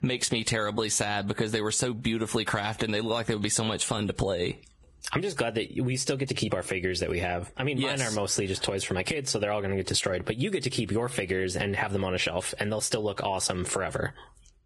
makes me terribly sad because they were so beautifully crafted and they look like they would be so much fun to play I'm just glad that we still get to keep our figures that we have. I mean, mine yes. are mostly just toys for my kids, so they're all going to get destroyed, but you get to keep your figures and have them on a shelf and they'll still look awesome forever.